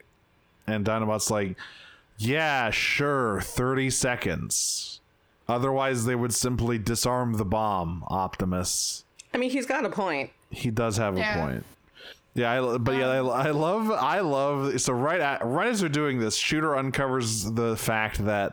And Dinobot's like, Yeah, sure, thirty seconds. Otherwise they would simply disarm the bomb, Optimus. I mean he's got a point. He does have yeah. a point. Yeah, I, but um, yeah, I, I love. I love. So, right, at, right as they're doing this, Shooter uncovers the fact that